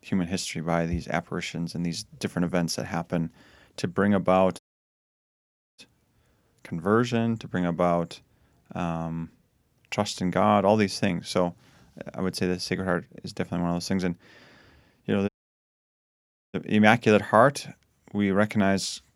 human history by these apparitions and these different events that happen to bring about conversion to bring about um, trust in god all these things so i would say the sacred heart is definitely one of those things and you know the immaculate heart we recognize